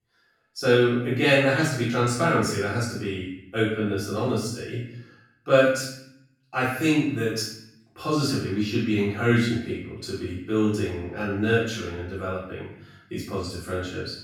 So, again, there has to be transparency, there has to be openness and honesty. But I think that positively we should be encouraging people to be building and nurturing and developing these positive friendships